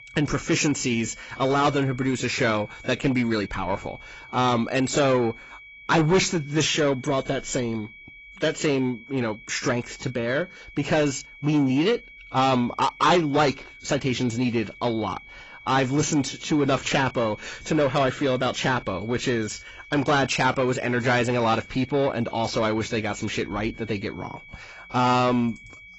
and proficiencies allow them to produce a show that can be really powerful. Um, and so, I wish that this show brought that same that same you know strength to bear because we need it. Um, I, I like citations needed a lot. I've listened to, to enough Chapo to know how I feel about Chapo, which is I'm glad Chapo is energizing a lot of people, and also I wish they got some shit right that they get wrong. Um,